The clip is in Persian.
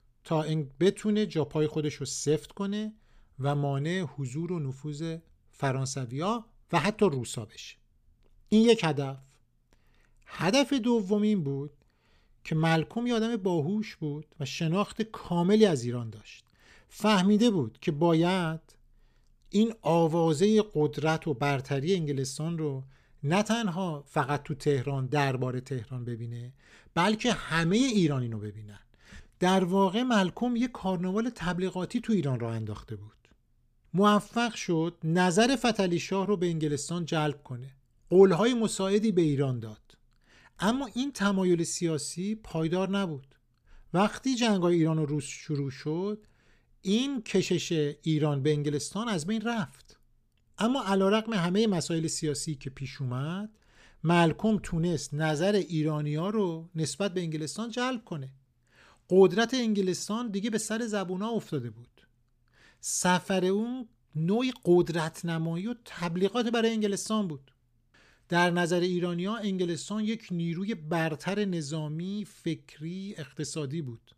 تا انگ... بتونه جاپای خودش رو سفت کنه و مانع حضور و نفوذ فرانسوی ها و حتی روسا بشه این یک هدف هدف دوم این بود که ملکوم یه آدم باهوش بود و شناخت کاملی از ایران داشت فهمیده بود که باید این آوازه قدرت و برتری انگلستان رو نه تنها فقط تو تهران درباره تهران ببینه بلکه همه ایرانی رو ببینن در واقع ملکوم یه کارنوال تبلیغاتی تو ایران را انداخته بود موفق شد نظر فتلی شاه رو به انگلستان جلب کنه قولهای مساعدی به ایران داد اما این تمایل سیاسی پایدار نبود وقتی جنگ ایران و روس شروع شد این کشش ایران به انگلستان از بین رفت اما علا رقم همه مسائل سیاسی که پیش اومد ملکم تونست نظر ایرانی ها رو نسبت به انگلستان جلب کنه قدرت انگلستان دیگه به سر زبون افتاده بود سفر اون نوعی قدرت نمایی و تبلیغات برای انگلستان بود در نظر ایرانی ها انگلستان یک نیروی برتر نظامی فکری اقتصادی بود